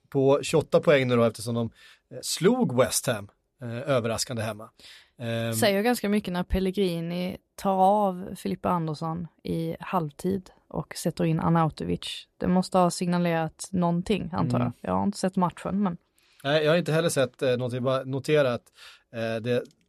på 28 poäng nu då eftersom de slog West Ham eh, överraskande hemma. Eh, Säger jag ganska mycket när Pellegrini tar av Filippa Andersson i halvtid och sätter in Anautovic. Det måste ha signalerat någonting antar mm. jag. Jag har inte sett matchen men... Nej, jag har inte heller sett någonting, bara att Det